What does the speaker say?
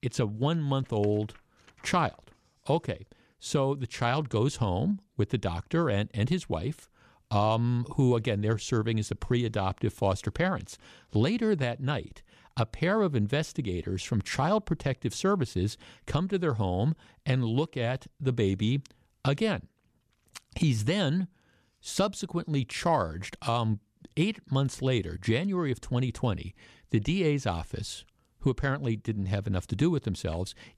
it's a one month old child okay so the child goes home with the doctor and and his wife um, who again they're serving as the pre-adoptive foster parents later that night a pair of investigators from Child Protective Services come to their home and look at the baby again. He's then subsequently charged. Um, eight months later, January of 2020, the DA's office, who apparently didn't have enough to do with themselves,